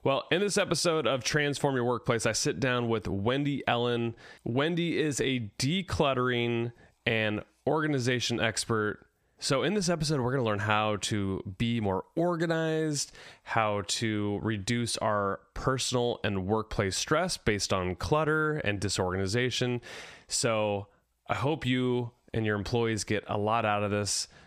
Well, in this episode of Transform Your Workplace, I sit down with Wendy Ellen. Wendy is a decluttering and organization expert. So, in this episode, we're gonna learn how to be more organized, how to reduce our personal and workplace stress based on clutter and disorganization. So, I hope you and your employees get a lot out of this.